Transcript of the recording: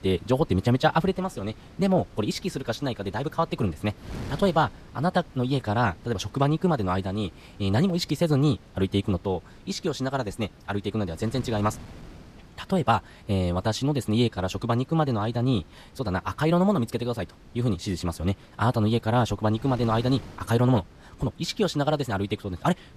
て、情報ってめちゃめちゃ溢れてますよね。でも、これ意識するかしないかでだいぶ変わってくるんですね。例えば、あなたの家から、例えば職場に行くまでの間に、えー、何も意識せずに歩いていくのと、意識をしながらですね、歩いていくのでは全然違います。例えば、えー、私のですね、家から職場に行くまでの間に、そうだな、赤色のものを見つけてください、という風に指示しますよね。あなたの家から職場に行くまでの間に赤色のもの。この意識をしながらですね、歩いていくとね、あれ